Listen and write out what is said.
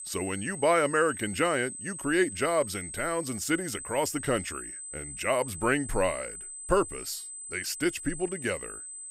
So when you buy American Giant, you create jobs in towns and cities across the country, and jobs bring pride, purpose, they stitch people together.